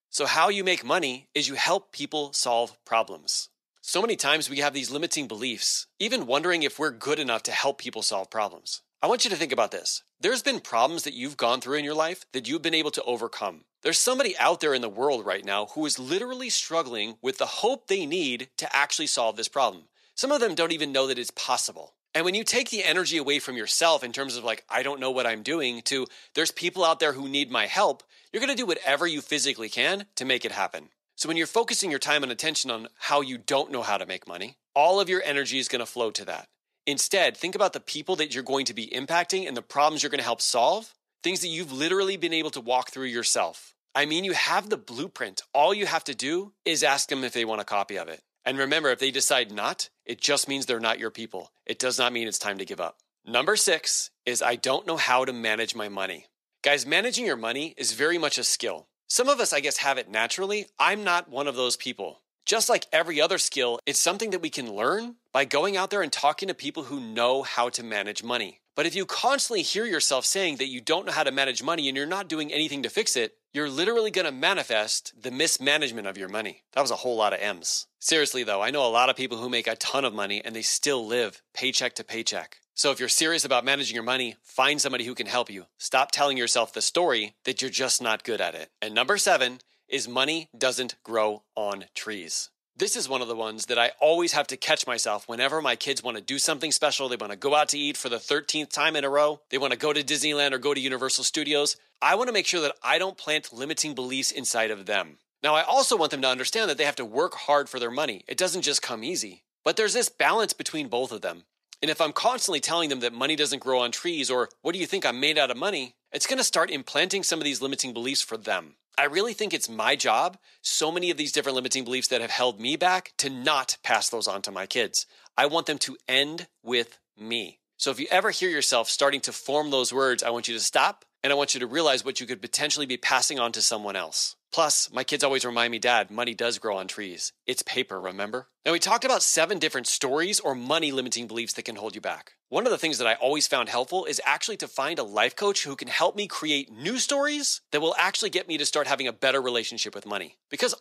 So, how you make money is you help people solve problems. So many times we have these limiting beliefs, even wondering if we're good enough to help people solve problems. I want you to think about this. There's been problems that you've gone through in your life that you've been able to overcome. There's somebody out there in the world right now who is literally struggling with the hope they need to actually solve this problem. Some of them don't even know that it's possible. And when you take the energy away from yourself in terms of like, I don't know what I'm doing, to there's people out there who need my help, you're going to do whatever you physically can to make it happen. So when you're focusing your time and attention on how you don't know how to make money, all of your energy is going to flow to that. Instead, think about the people that you're going to be impacting and the problems you're going to help solve, things that you've literally been able to walk through yourself. I mean, you have the blueprint. All you have to do is ask them if they want a copy of it. And remember, if they decide not, it just means they're not your people. It does not mean it's time to give up. Number 6 is I don't know how to manage my money. Guys, managing your money is very much a skill. Some of us, I guess, have it naturally. I'm not one of those people. Just like every other skill, it's something that we can learn by going out there and talking to people who know how to manage money. But if you constantly hear yourself saying that you don't know how to manage money and you're not doing anything to fix it, you're literally going to manifest the mismanagement of your money. That was a whole lot of M's. Seriously, though, I know a lot of people who make a ton of money and they still live paycheck to paycheck. So, if you're serious about managing your money, find somebody who can help you. Stop telling yourself the story that you're just not good at it. And number seven is money doesn't grow on trees. This is one of the ones that I always have to catch myself whenever my kids want to do something special. They want to go out to eat for the 13th time in a row. They want to go to Disneyland or go to Universal Studios. I want to make sure that I don't plant limiting beliefs inside of them. Now, I also want them to understand that they have to work hard for their money, it doesn't just come easy. But there's this balance between both of them. And if I'm constantly telling them that money doesn't grow on trees, or what do you think I'm made out of money? It's going to start implanting some of these limiting beliefs for them. I really think it's my job, so many of these different limiting beliefs that have held me back, to not pass those on to my kids. I want them to end with me. So if you ever hear yourself starting to form those words, I want you to stop. And I want you to realize what you could potentially be passing on to someone else. Plus, my kids always remind me, Dad, money does grow on trees. It's paper, remember? Now, we talked about seven different stories or money limiting beliefs that can hold you back. One of the things that I always found helpful is actually to find a life coach who can help me create new stories that will actually get me to start having a better relationship with money. Because